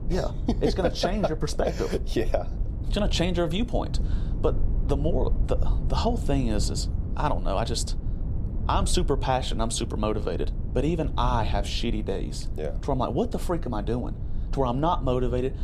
Yeah. It's going to change your perspective. Yeah. It's going to change your viewpoint. But the more, the the whole thing is is, I don't know. I just. I'm super passionate. I'm super motivated. But even I have shitty days. Yeah. To where I'm like, what the freak am I doing? To where I'm not motivated.